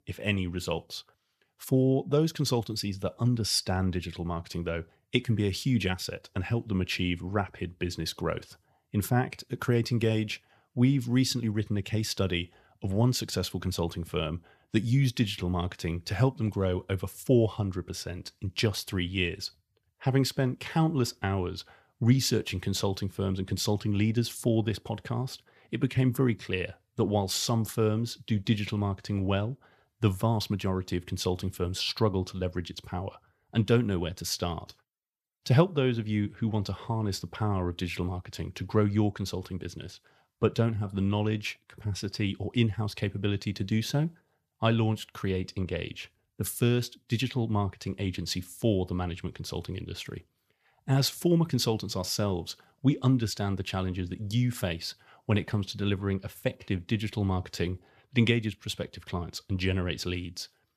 if any, results. For those consultancies that understand digital marketing, though, it can be a huge asset and help them achieve rapid business growth. In fact, at Creating Gauge, we've recently written a case study of one successful consulting firm that used digital marketing to help them grow over 400% in just three years. Having spent countless hours researching consulting firms and consulting leaders for this podcast, it became very clear that while some firms do digital marketing well, the vast majority of consulting firms struggle to leverage its power and don't know where to start. To help those of you who want to harness the power of digital marketing to grow your consulting business, but don't have the knowledge, capacity, or in house capability to do so, I launched Create Engage, the first digital marketing agency for the management consulting industry. As former consultants ourselves, we understand the challenges that you face when it comes to delivering effective digital marketing that engages prospective clients and generates leads.